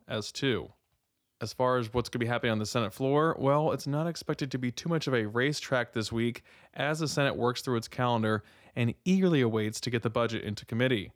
S 2. As far as what's going to be happening on the Senate floor, well, it's not expected to be too much of a racetrack this week as the Senate works through its calendar and eagerly awaits to get the budget into committee.